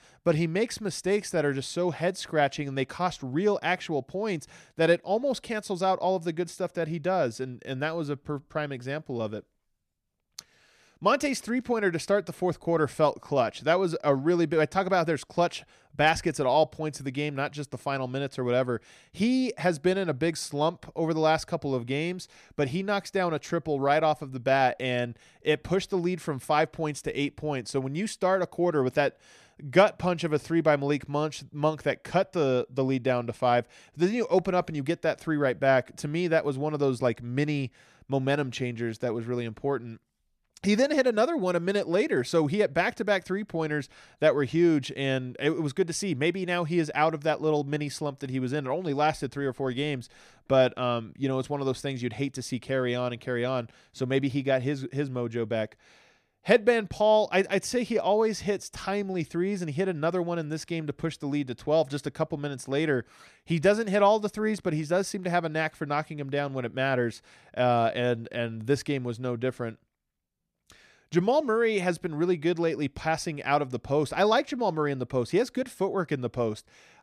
but he makes mistakes that are just so head scratching and they cost real actual points that it almost cancels out all of the good stuff that he does and, and that was a pr- prime example of it Monte's three-pointer to start the fourth quarter felt clutch. That was a really big I talk about how there's clutch baskets at all points of the game, not just the final minutes or whatever. He has been in a big slump over the last couple of games, but he knocks down a triple right off of the bat and it pushed the lead from 5 points to 8 points. So when you start a quarter with that gut punch of a three by Malik Monk that cut the the lead down to 5, then you open up and you get that three right back. To me, that was one of those like mini momentum changers that was really important. He then hit another one a minute later, so he had back-to-back three-pointers that were huge, and it was good to see. Maybe now he is out of that little mini slump that he was in. It only lasted three or four games, but um, you know it's one of those things you'd hate to see carry on and carry on. So maybe he got his his mojo back. Headband Paul, I, I'd say he always hits timely threes, and he hit another one in this game to push the lead to twelve. Just a couple minutes later, he doesn't hit all the threes, but he does seem to have a knack for knocking them down when it matters, uh, and and this game was no different. Jamal Murray has been really good lately passing out of the post. I like Jamal Murray in the post. He has good footwork in the post.